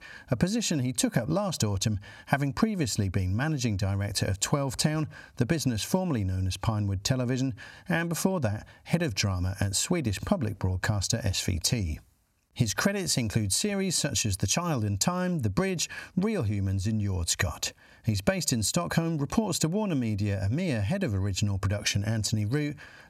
a position he took up last autumn, having previously been managing director of Twelve Town, the business formerly known as Pinewood Television, and before that head of drama at Swedish public broadcaster SVT. His credits include series such as The Child in Time, The Bridge, Real Humans in Yordskot. Scott. He's based in Stockholm, reports to Warner Media, mere head of original production, Anthony Root.